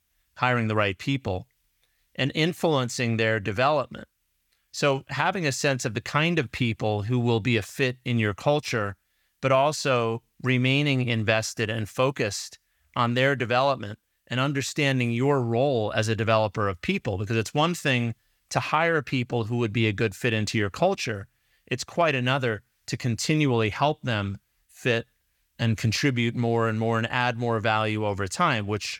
hiring the right people and influencing their development. So having a sense of the kind of people who will be a fit in your culture but also remaining invested and focused on their development and understanding your role as a developer of people because it's one thing to hire people who would be a good fit into your culture, it's quite another to continually help them fit and contribute more and more and add more value over time, which